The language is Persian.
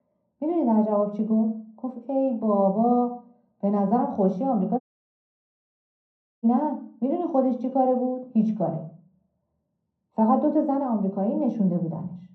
میدونی در جواب چی گفت گفت ای بابا به نظرم خوشی آمریکا نه میدونی خودش چی کاره بود هیچ کاره فقط دو تا زن آمریکایی نشونده بودنش